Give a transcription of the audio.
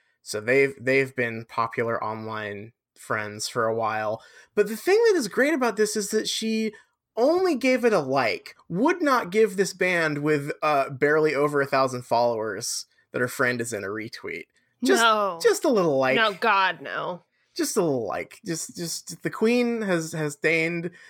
so they've they've been popular online friends for a while but the thing that is great about this is that she only gave it a like would not give this band with uh barely over a thousand followers that her friend is in a retweet just no. just a little like no god no just a little like just just the queen has has deigned